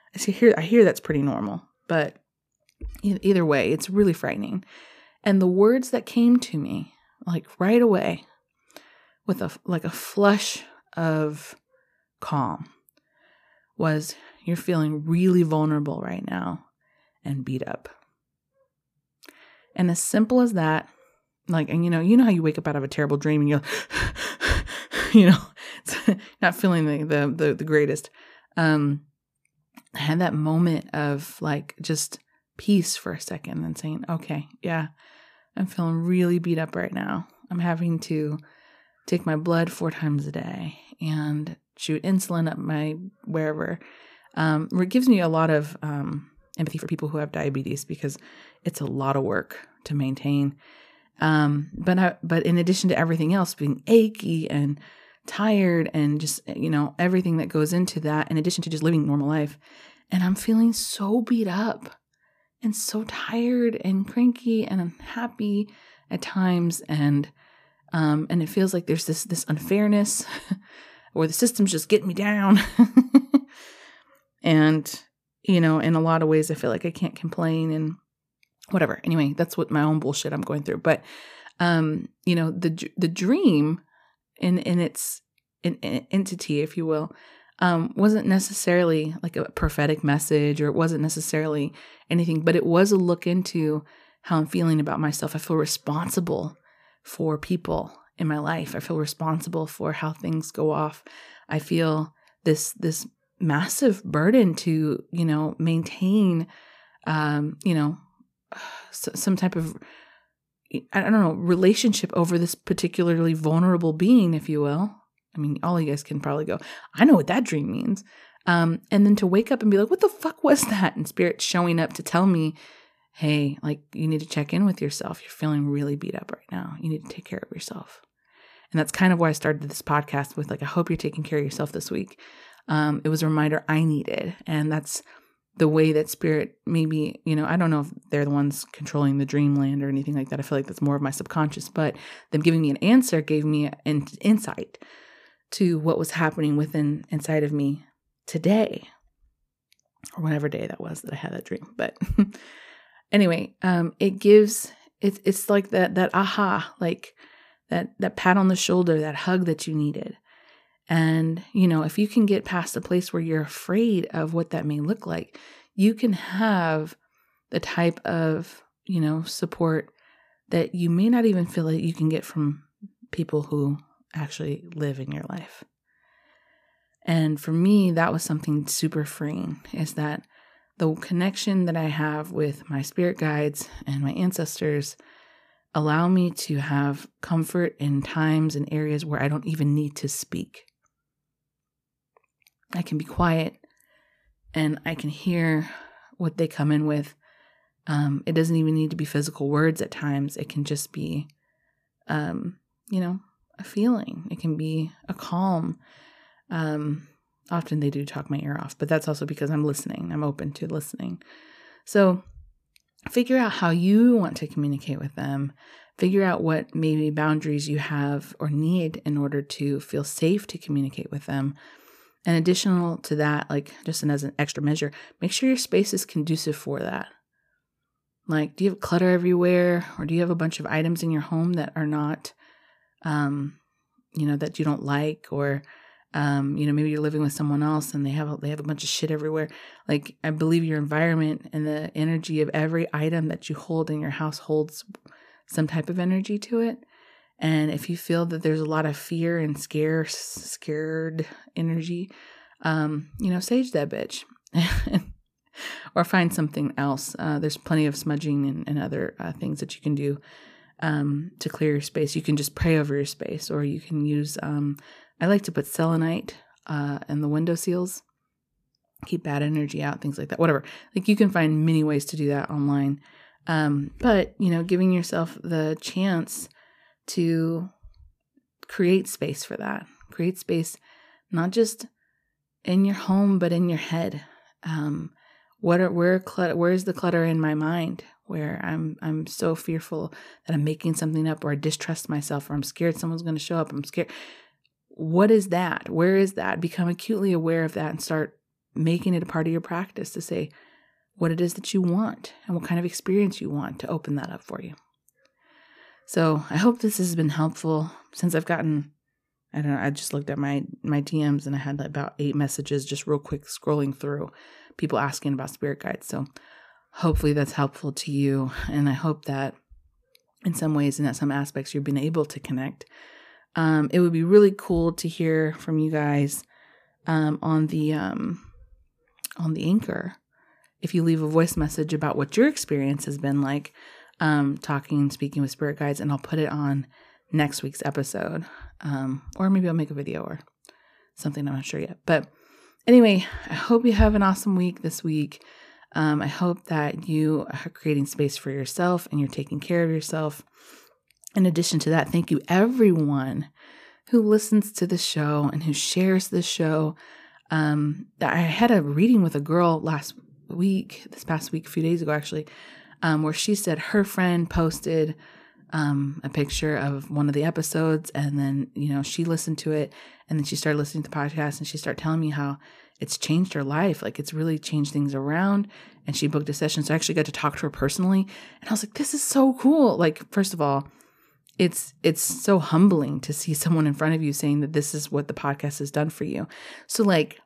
I see here, I hear that's pretty normal, but either way, it's really frightening. And the words that came to me, like right away, with a like a flush of calm. Was you're feeling really vulnerable right now and beat up, and as simple as that, like and you know you know how you wake up out of a terrible dream and you're you know not feeling the the the greatest. Um, I had that moment of like just peace for a second and saying, okay, yeah, I'm feeling really beat up right now. I'm having to take my blood four times a day and shoot insulin up my wherever um where it gives me a lot of um empathy for people who have diabetes because it's a lot of work to maintain um but I but in addition to everything else being achy and tired and just you know everything that goes into that in addition to just living normal life and I'm feeling so beat up and so tired and cranky and unhappy at times and um and it feels like there's this this unfairness Or the system's just getting me down, and you know, in a lot of ways, I feel like I can't complain. And whatever, anyway, that's what my own bullshit I'm going through. But um, you know, the the dream in in its in, in entity, if you will, um, wasn't necessarily like a prophetic message, or it wasn't necessarily anything, but it was a look into how I'm feeling about myself. I feel responsible for people. In my life, I feel responsible for how things go off. I feel this this massive burden to you know maintain um you know so, some type of i don't know relationship over this particularly vulnerable being, if you will. I mean, all of you guys can probably go, "I know what that dream means um and then to wake up and be like, "What the fuck was that?" and Spirit showing up to tell me. Hey, like, you need to check in with yourself. You're feeling really beat up right now. You need to take care of yourself. And that's kind of why I started this podcast with, like, I hope you're taking care of yourself this week. Um, it was a reminder I needed. And that's the way that spirit, maybe, you know, I don't know if they're the ones controlling the dreamland or anything like that. I feel like that's more of my subconscious, but them giving me an answer gave me an insight to what was happening within inside of me today or whatever day that was that I had that dream. But. Anyway, um, it gives, it's, it's like that, that aha, like that, that pat on the shoulder, that hug that you needed. And, you know, if you can get past the place where you're afraid of what that may look like, you can have the type of, you know, support that you may not even feel like you can get from people who actually live in your life. And for me, that was something super freeing is that the connection that I have with my spirit guides and my ancestors allow me to have comfort in times and areas where I don't even need to speak. I can be quiet, and I can hear what they come in with. Um, it doesn't even need to be physical words at times. It can just be, um, you know, a feeling. It can be a calm. Um, Often they do talk my ear off, but that's also because I'm listening. I'm open to listening. So, figure out how you want to communicate with them. Figure out what maybe boundaries you have or need in order to feel safe to communicate with them. And additional to that, like just as an extra measure, make sure your space is conducive for that. Like, do you have clutter everywhere, or do you have a bunch of items in your home that are not, um, you know, that you don't like or um, you know, maybe you're living with someone else and they have, a, they have a bunch of shit everywhere. Like I believe your environment and the energy of every item that you hold in your house holds some type of energy to it. And if you feel that there's a lot of fear and scare, scared energy, um, you know, sage that bitch or find something else. Uh, there's plenty of smudging and, and other uh, things that you can do, um, to clear your space. You can just pray over your space or you can use, um, I like to put selenite uh, in the window seals keep bad energy out. Things like that, whatever. Like you can find many ways to do that online. Um, but you know, giving yourself the chance to create space for that, create space not just in your home but in your head. Um, what are, where clut- where's the clutter in my mind? Where I'm I'm so fearful that I'm making something up, or I distrust myself, or I'm scared someone's going to show up. I'm scared what is that where is that become acutely aware of that and start making it a part of your practice to say what it is that you want and what kind of experience you want to open that up for you so i hope this has been helpful since i've gotten i don't know i just looked at my my dms and i had like about eight messages just real quick scrolling through people asking about spirit guides so hopefully that's helpful to you and i hope that in some ways and at some aspects you've been able to connect um it would be really cool to hear from you guys um on the um on the anchor if you leave a voice message about what your experience has been like um talking and speaking with spirit guides and i'll put it on next week's episode um or maybe i'll make a video or something i'm not sure yet but anyway i hope you have an awesome week this week um i hope that you are creating space for yourself and you're taking care of yourself in addition to that, thank you everyone who listens to the show and who shares the show. Um, I had a reading with a girl last week, this past week, a few days ago, actually, um, where she said her friend posted um, a picture of one of the episodes, and then you know she listened to it, and then she started listening to the podcast, and she started telling me how it's changed her life, like it's really changed things around, and she booked a session, so I actually got to talk to her personally, and I was like, this is so cool. Like, first of all. It's it's so humbling to see someone in front of you saying that this is what the podcast has done for you. So like